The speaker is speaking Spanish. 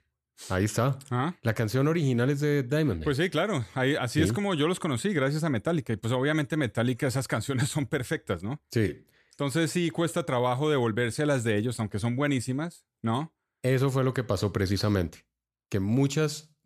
Ahí está. ¿Ah? La canción original es de Diamond. Pues sí, claro. Ahí, así ¿Sí? es como yo los conocí, gracias a Metallica. Y pues obviamente Metallica esas canciones son perfectas, ¿no? Sí. Entonces sí cuesta trabajo devolverse a las de ellos, aunque son buenísimas, ¿no? Eso fue lo que pasó precisamente. Que muchas